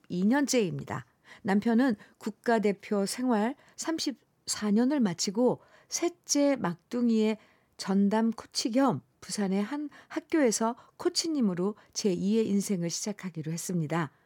12년째입니다. 남편은 국가대표 생활 34년을 마치고 셋째 막둥이의 전담 코치 겸 부산의 한 학교에서 코치님으로 제2의 인생을 시작하기로 했습니다.